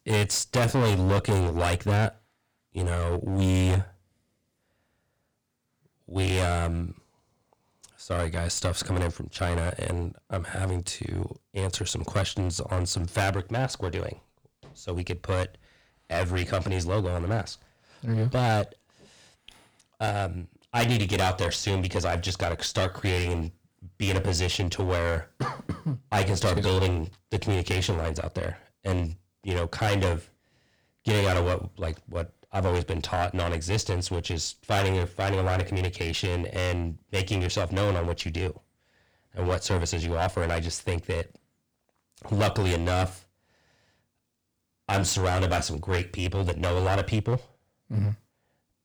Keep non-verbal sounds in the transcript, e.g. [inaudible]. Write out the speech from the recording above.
it's definitely looking like that you know we we um sorry guys stuff's coming in from china and i'm having to answer some questions on some fabric mask we're doing so we could put every company's logo on the mask there you go. but um i need to get out there soon because i've just got to start creating and be in a position to where [coughs] i can start Excuse building me. the communication lines out there and you know kind of getting out of what like what i've always been taught non-existence which is finding a finding a line of communication and making yourself known on what you do and what services you offer and i just think that luckily enough i'm surrounded by some great people that know a lot of people